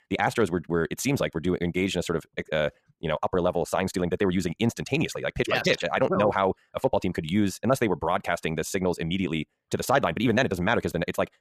The Astros were, were it seems like, we're doing engaged in a sort of, uh, you know, upper level sign stealing that they were using instantaneously, like pitch yes. by pitch. I don't True. know how. A football team could use, unless they were broadcasting the signals immediately to the sideline. But even then, it doesn't matter because then it's like